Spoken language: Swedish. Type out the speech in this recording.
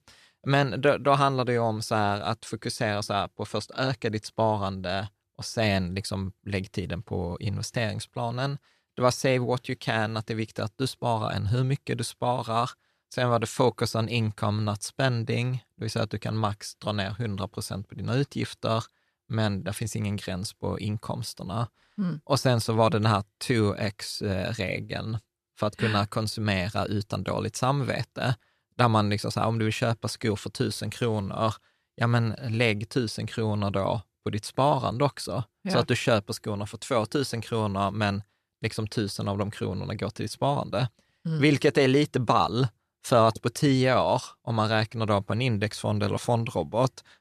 Men då, då handlar det ju om så här att fokusera så här på först öka ditt sparande och sen liksom lägg tiden på investeringsplanen. Det var save what you can, att det är viktigt att du sparar än hur mycket du sparar. Sen var det fokus on income, not spending, det vill säga att du kan max dra ner 100 procent på dina utgifter, men det finns ingen gräns på inkomsterna. Mm. Och sen så var det den här 2X-regeln för att kunna konsumera utan dåligt samvete. Där man liksom, så här, om du vill köpa skor för tusen kronor, ja men lägg tusen kronor då på ditt sparande också. Ja. Så att du köper skorna för två tusen kronor, men liksom 1000 av de kronorna går till ditt sparande. Mm. Vilket är lite ball. För att på tio år, om man räknar då på en indexfond eller fondrobot,